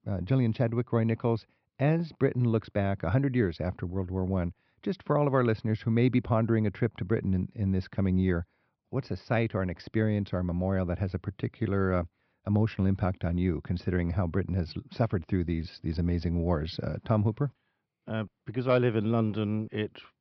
Gillian Chadwick, Roy Nichols, as Britain looks back 100 years after World War One, just for all of our listeners who may be pondering a trip to Britain in, in this coming year. What's a site or an experience or a memorial that has a particular uh, emotional impact on you, considering how Britain has l- suffered through these, these amazing wars? Uh, Tom Hooper? Uh, because I live in London, it